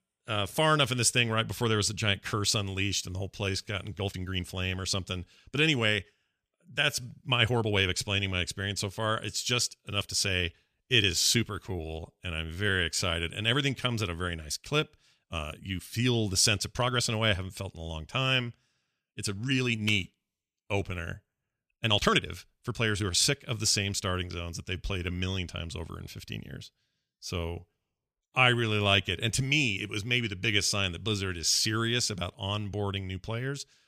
uh, far enough in this thing right before there was a giant curse unleashed and the whole place got engulfed in green flame or something but anyway that's my horrible way of explaining my experience so far it's just enough to say it is super cool and i'm very excited and everything comes at a very nice clip uh, you feel the sense of progress in a way i haven't felt in a long time it's a really neat opener an alternative for players who are sick of the same starting zones that they've played a million times over in fifteen years, so I really like it. And to me, it was maybe the biggest sign that Blizzard is serious about onboarding new players,